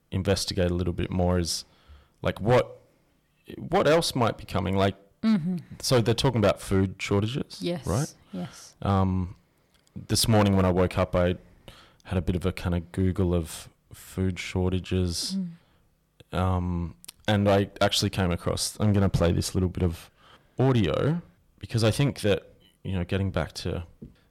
investigate a little bit more is, like, what what else might be coming? Like, mm-hmm. so they're talking about food shortages. Yes. Right. Yes. Um, this morning when I woke up, I had a bit of a kind of google of food shortages mm. um, and i actually came across i'm going to play this little bit of audio because i think that you know getting back to